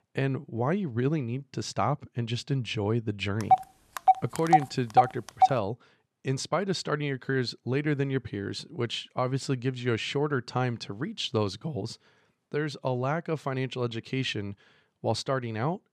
and why you really need to stop and just enjoy the journey. According to Dr. Patel, in spite of starting your careers later than your peers, which obviously gives you a shorter time to reach those goals, there's a lack of financial education while starting out